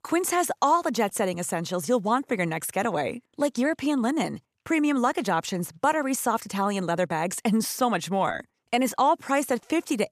Quince has all the jet-setting essentials you'll want for your next getaway, like European linen, premium luggage options, buttery soft Italian leather bags, and so much more. And is all priced at 50 to